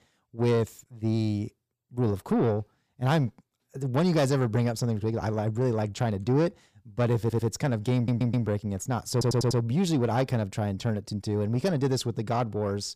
with the rule of cool and i'm when you guys ever bring up something, I really like trying to do it, but if it's kind of game-breaking, it's not. So usually what I kind of try and turn it into, and we kind of did this with the God Wars